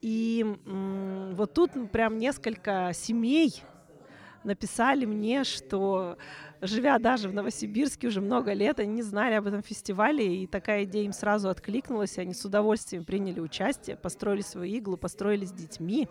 И вот тут прям несколько семей Написали мне, что живя даже в Новосибирске уже много лет, они не знали об этом фестивале, и такая идея им сразу откликнулась, и они с удовольствием приняли участие, построили свою иглу, построили с детьми,